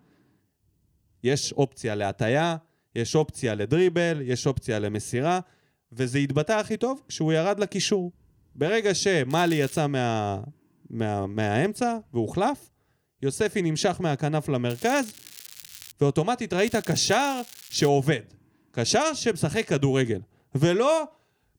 יש אופציה להטייה, יש אופציה לדריבל, יש אופציה למסירה, וזה התבטא הכי טוב כשהוא ירד לקישור. ברגע שמאלי יצא מה... מה... מהאמצע והוחלף, יוספי נמשך מהכנף למרכז, ואוטומטית ראית קשר שעובד, קשר שמשחק כדורגל, ולא